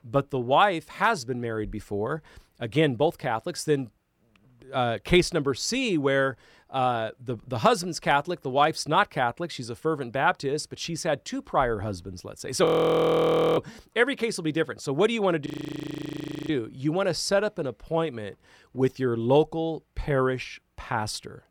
but the wife has been married before. Again, both Catholics. Then uh, case number C where uh, the, the husband's Catholic, the wife's not Catholic. She's a fervent Baptist, but she's had two prior husbands, let's say. So every case will be different. So, what do you want to do? You want to set up an appointment with your local parish pastor